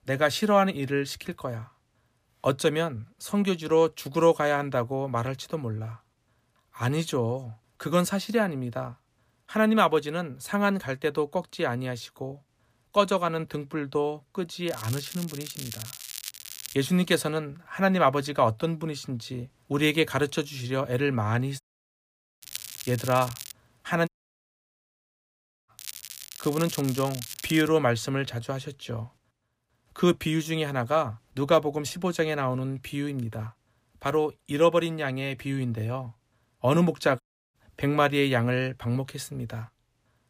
내가 싫어하는 일을 시킬 거야. 어쩌면 성교주로 죽으러 가야 한다고 말할지도 몰라. 아니죠. 그건 사실이 아닙니다. 하나님 아버지는 상한 갈대도 꺾지 아니하시고, 꺼져가는 등불도 끄지 않으시는 분이십니다. 예수님께서는 하나님 아버지가 어떤 분이신지 우리에게 가르쳐 주시려 애를 많이 쓰셨습니다. 얘들아, 하나님 그분은 종종 비유로 말씀을 자주 하셨죠. 그 비유 중에 하나가 누가 복음 15장에 나오는 비유입니다. 바로 잃어버린 양의 비유인데요. 어느 목자가 백 마리의 양을 방목했습니다.